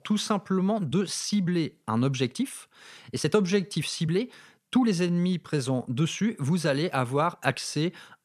tout simplement de cibler un objectif. Et cet objectif ciblé les ennemis présents dessus vous allez avoir accès